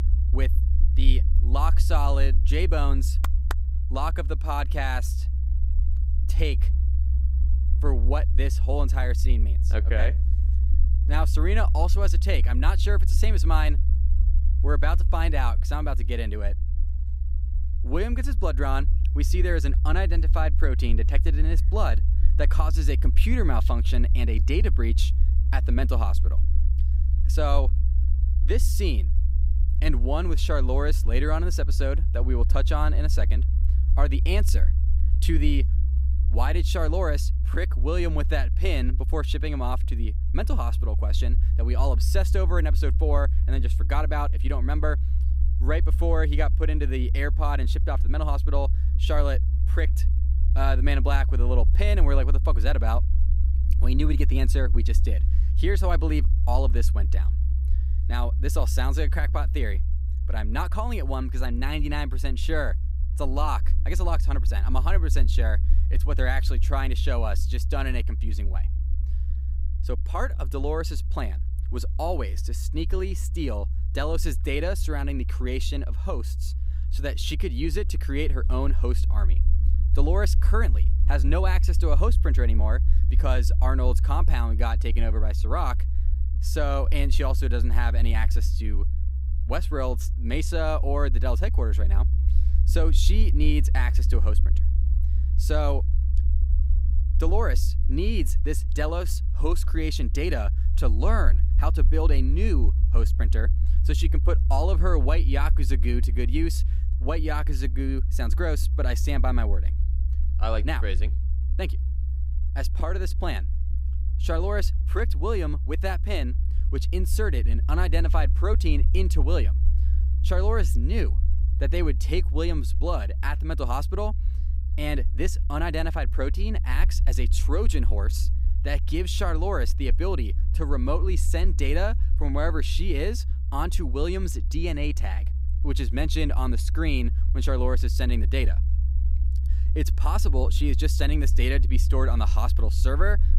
with. The lock solid J Bones lock of the podcast take for what this whole entire scene means. Okay. okay. Now, Serena also has a take. I'm not sure if it's the same as mine. We're about to find out because I'm about to get into it. William gets his blood drawn. We see there is an unidentified protein detected in his blood that causes a computer malfunction and a data breach at the mental hospital. So, this scene. And one with Charloris later on in this episode that we will touch on in a second are the answer to the why did Charloris prick William with that pin before shipping him off to the mental hospital question that we all obsessed over in episode four and then just forgot about. If you don't remember, right before he got put into the AirPod and shipped off to the mental hospital, Charlotte pricked uh, the man in black with a little pin and we're like, what the fuck was that about? We well, knew we'd get the answer, we just did. Here's how I believe all of this went down. Now this all sounds like a crackpot theory, but I'm not calling it one because I'm 99% sure it's a lock. I guess a lock's 100%. I'm 100% sure it's what they're actually trying to show us, just done in a confusing way. So part of Dolores's plan was always to sneakily steal Delos's data surrounding the creation of hosts, so that she could use it to create her own host army. Dolores currently has no access to a host printer anymore because Arnold's compound got taken over by Serac. So and she also doesn't have any access to Westworld's Mesa or the Delos headquarters right now, so she needs access to a host printer. So Dolores needs this Delos host creation data to learn how to build a new host printer, so she can put all of her white yakuza goo to good use. White yakuza goo sounds gross, but I stand by my wording. I like now the phrasing. Thank you. As part of this plan. Charloris pricked William with that pin, which inserted an unidentified protein into William. Charloris knew that they would take William's blood at the mental hospital, and this unidentified protein acts as a Trojan horse that gives Charloris the ability to remotely send data from wherever she is onto William's DNA tag, which is mentioned on the screen when Charloris is sending the data. It's possible she is just sending this data to be stored on the hospital server.